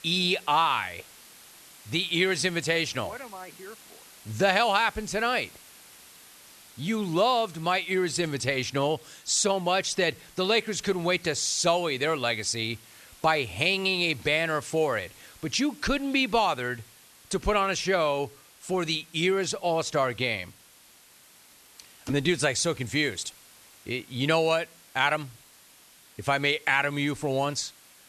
EI, the Ears Invitational. What am I here for? The hell happened tonight? You loved my Ears Invitational so much that the Lakers couldn't wait to sully their legacy. By hanging a banner for it, but you couldn't be bothered to put on a show for the Ears All-Star game. And the dude's like, so confused. "You know what, Adam? If I may Adam you for once,